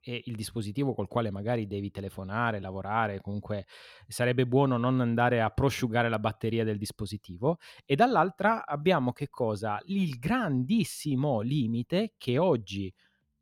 è il dispositivo col quale magari devi telefonare, lavorare, comunque sarebbe buono non andare a prosciugare la batteria del dispositivo e dall'altra abbiamo che cosa? Il grandissimo limite che oggi